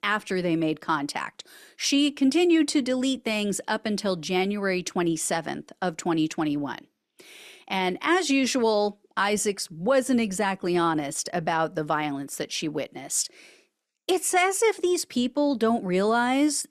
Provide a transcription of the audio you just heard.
after they made contact. She continued to delete things up until January 27th of 2021. And as usual, Isaacs wasn't exactly honest about the violence that she witnessed. It's as if these people don't realize